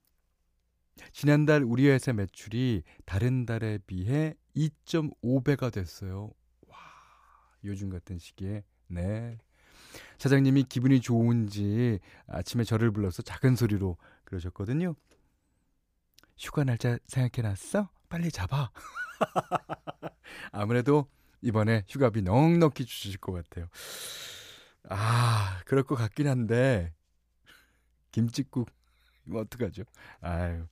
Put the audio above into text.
지난달 우리 회사 매출이 다른 달에 비해 2.5배가 됐어요. 와. 요즘 같은 시기에. 네. 사장님이 기분이 좋은지 아침에 저를 불러서 작은 소리로 그러셨거든요. 휴가 날짜 생각해 놨어? 빨리 잡아. 아무래도 이번에 휴가비 넉넉히 주실 것 같아요. 아, 그럴 것 같긴 한데. 김치국, 뭐 어떡하죠? 아유.